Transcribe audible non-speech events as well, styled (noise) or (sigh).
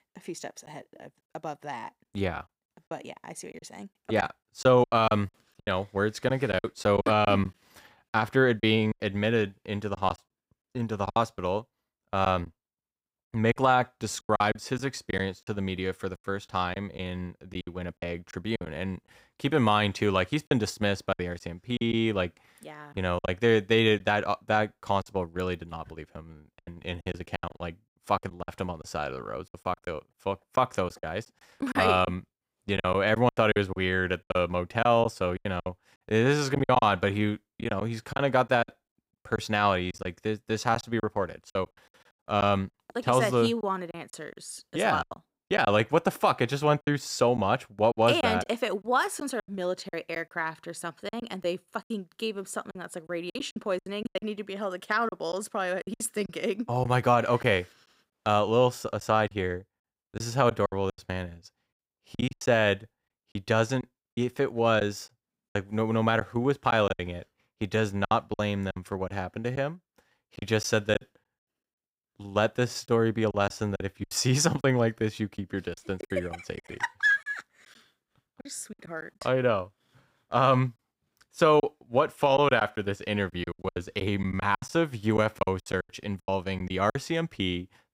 a few steps ahead of, above that yeah but yeah i see what you're saying okay. yeah so um you know where it's gonna get out so um (laughs) after it being admitted into the hosp into the hospital um McLach describes his experience to the media for the first time in the Winnipeg Tribune. And keep in mind, too, like he's been dismissed by the RCMP. Like, yeah. you know, like they did that, uh, that constable really did not believe him. And in his account, like fucking left him on the side of the road. So fuck, the, fuck, fuck those guys. Right. Um, You know, everyone thought he was weird at the motel. So, you know, this is going to be odd, but he, you know, he's kind of got that personality. He's like, this, this has to be reported. So, um, like I said, the, he wanted answers as yeah, well. Yeah, like what the fuck? It just went through so much. What was and that? And if it was some sort of military aircraft or something and they fucking gave him something that's like radiation poisoning, they need to be held accountable, is probably what he's thinking. Oh my God. Okay. A uh, little aside here. This is how adorable this man is. He said he doesn't, if it was like no, no matter who was piloting it, he does not blame them for what happened to him. He just said that. Let this story be a lesson that if you see something like this, you keep your distance for your own safety. What a sweetheart. I know. Um, so, what followed after this interview was a massive UFO search involving the RCMP,